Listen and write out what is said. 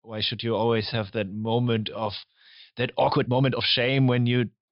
why should you always have that moment of that awkward moment of shame when you